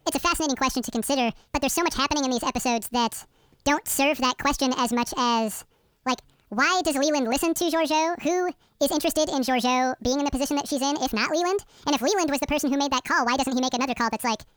it's a fascinating question to consider but there's so much happening in these episodes that don't serve that question as much as like why does leland listen to george who is interested in Giorgio being in the position that she's in, if not Leland? And if Leland was the person who made that call, why doesn't he make another call that's like,